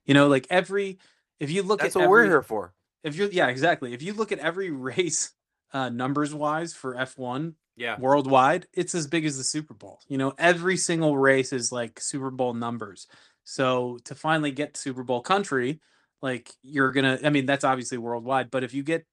you know like every if you look That's at what every, we're here for if you yeah exactly if you look at every race uh numbers wise for F one yeah worldwide it's as big as the Super Bowl you know every single race is like Super Bowl numbers so to finally get Super Bowl country like you're gonna i mean that's obviously worldwide but if you get